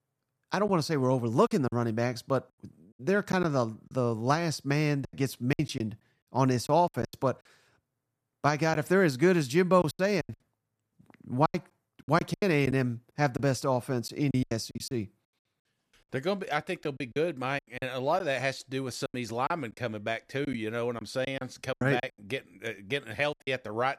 I don't want to say we're overlooking the running backs, but they're kind of the the last man that gets mentioned on this offense, but by God, if they're as good as Jimbo's saying, why why can't a And M have the best offense in the SEC? They're gonna be, I think they'll be good, Mike, and a lot of that has to do with some of these linemen coming back too. You know what I'm saying? Coming right. back, getting uh, getting healthy at the